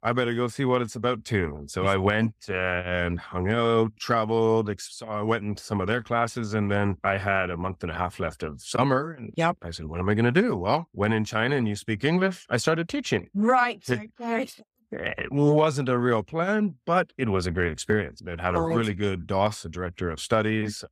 I better go see what it's about too. And so I went uh, and hung out, traveled, I ex- went into some of their classes and then I had a month and a half left of summer. And yep. I said, What am I gonna do? Well, when in China and you speak English, I started teaching. Right. So right. It wasn't a real plan, but it was a great experience. It had a Orange. really good DOS, a director of studies.